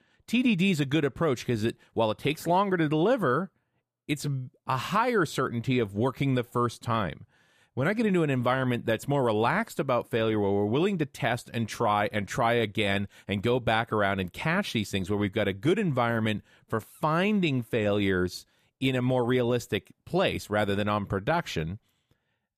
TDD is a good approach because it while it takes longer to deliver, it's a higher certainty of working the first time. When I get into an environment that's more relaxed about failure, where we're willing to test and try and try again and go back around and catch these things, where we've got a good environment for finding failures in a more realistic place rather than on production